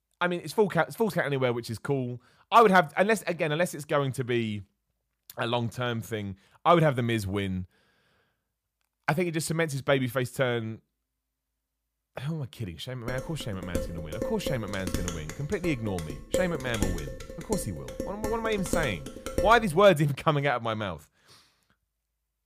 I mean, it's full count, it's full cat anywhere, which is cool. I would have unless again, unless it's going to be a long term thing, I would have The Miz win. I think it just cements his baby face turn. Oh am I kidding? Shane McMahon. Of course Shane McMahon's going to win. Of course Shane McMahon's going to win. Completely ignore me. Shane McMahon will win. Of course he will. What am, what am I even saying? Why are these words even coming out of my mouth?